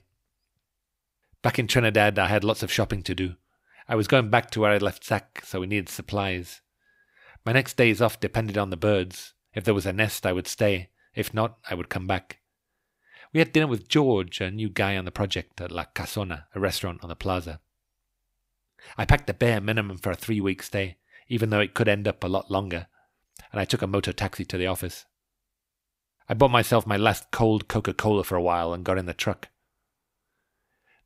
Back in Trinidad I had lots of shopping to do. I was going back to where I left Sack so we needed supplies. My next days off depended on the birds. If there was a nest I would stay. If not I would come back. We had dinner with George, a new guy on the project at La Casona, a restaurant on the plaza. I packed the bare minimum for a 3 week stay even though it could end up a lot longer. And I took a motor taxi to the office. I bought myself my last cold Coca-Cola for a while and got in the truck